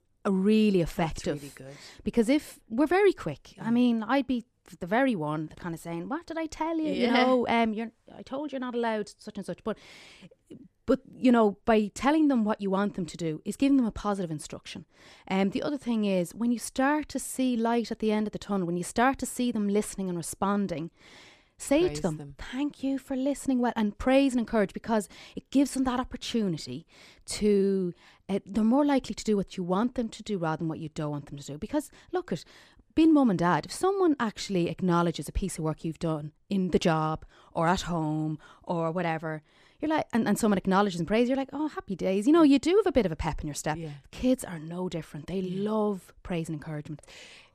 a really effective. Really good. Because if we're very quick, yeah. I mean, I'd be the very one that kind of saying, "What did I tell you? Yeah. You know, um, you I told you're not allowed such and such, but." but you know by telling them what you want them to do is giving them a positive instruction. And um, the other thing is when you start to see light at the end of the tunnel when you start to see them listening and responding say praise to them, them thank you for listening well and praise and encourage because it gives them that opportunity to uh, they're more likely to do what you want them to do rather than what you don't want them to do because look at being mum and dad, if someone actually acknowledges a piece of work you've done in the job or at home or whatever, you're like, and, and someone acknowledges and praises you're like, oh, happy days! You know, you do have a bit of a pep in your step. Yeah. Kids are no different; they yeah. love praise and encouragement.